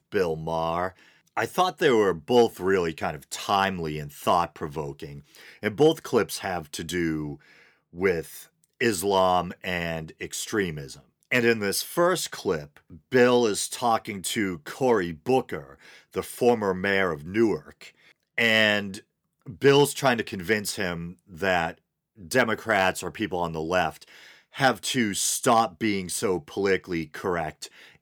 Bill Maher. I thought they were both really kind of timely and thought provoking. And both clips have to do with Islam and extremism. And in this first clip, Bill is talking to Cory Booker, the former mayor of Newark. And Bill's trying to convince him that Democrats or people on the left. Have to stop being so politically correct